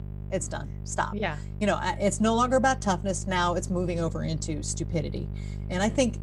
it's done, stop. Yeah, you know it's no longer about toughness. Now it's moving over into stupidity. And I think